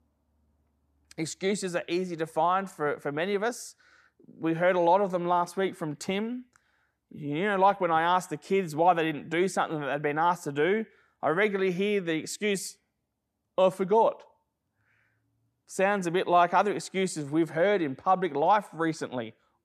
Excuses are easy to find for, for many of us. We heard a lot of them last week from Tim. You know, like when I asked the kids why they didn't do something that they'd been asked to do, I regularly hear the excuse, I forgot. Sounds a bit like other excuses we've heard in public life recently.